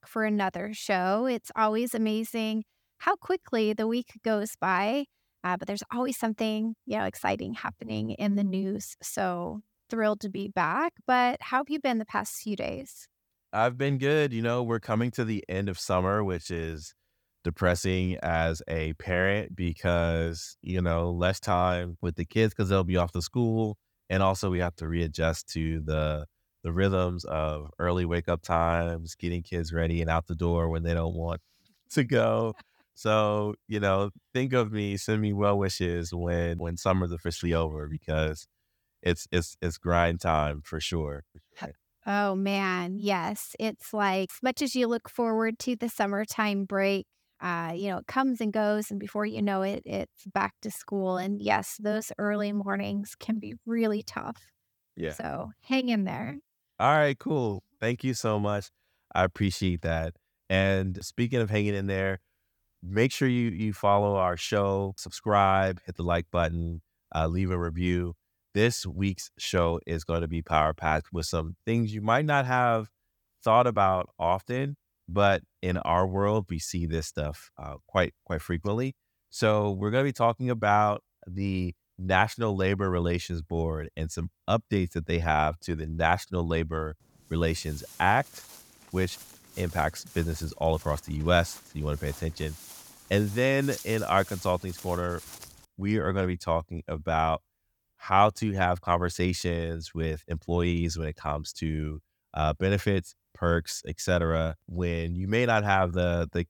for another show. It's always amazing how quickly the week goes by uh, but there's always something you know exciting happening in the news. so thrilled to be back. But how have you been the past few days? I've been good. you know, we're coming to the end of summer, which is depressing as a parent because you know less time with the kids because they'll be off the school and also we have to readjust to the the rhythms of early wake up times getting kids ready and out the door when they don't want to go so you know think of me send me well wishes when when summer's officially over because it's it's it's grind time for sure oh man yes it's like as much as you look forward to the summertime break uh, you know, it comes and goes and before you know it, it's back to school. And yes, those early mornings can be really tough. Yeah, so hang in there. All right, cool. Thank you so much. I appreciate that. And speaking of hanging in there, make sure you you follow our show, subscribe, hit the like button, uh, leave a review. This week's show is going to be power packed with some things you might not have thought about often. But in our world, we see this stuff uh, quite, quite frequently. So, we're gonna be talking about the National Labor Relations Board and some updates that they have to the National Labor Relations Act, which impacts businesses all across the US. So, you wanna pay attention. And then, in our consulting's corner, we are gonna be talking about how to have conversations with employees when it comes to uh, benefits. Perks, etc. When you may not have the,